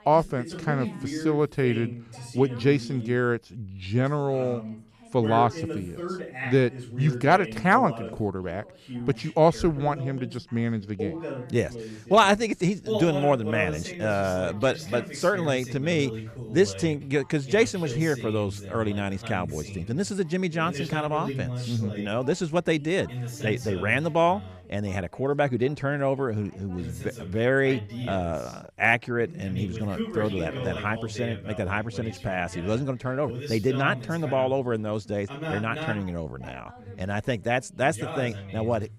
offense kind of facilitated what Jason Garrett's general philosophy is? That you've got a talented quarterback, but you also want him to just manage the game. Yes, well, I think he's doing more than manage, uh, but but certainly to me this team because jason was here for those early 90s cowboys teams and this is a jimmy johnson kind of offense mm-hmm. you know this is what they did they, they ran the ball and they had a quarterback who didn't turn it over who, who was very uh, accurate and he was going to throw to that that high percentage make that high percentage pass he wasn't going to turn it over they did not turn the ball over in those days they're not turning it over now and I think that's, that's the thing. Now, what,